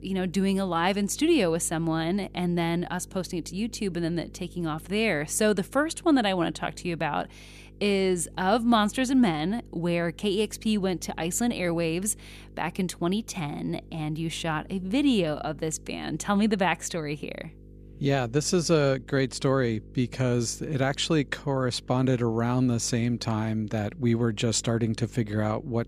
you know, doing a live in studio with someone, and then us posting it to YouTube, and then the, taking off there. So the first one that I want to talk to you about is of Monsters and Men, where KEXP went to Iceland airwaves back in 2010, and you shot a video of this band. Tell me the backstory here. Yeah, this is a great story because it actually corresponded around the same time that we were just starting to figure out what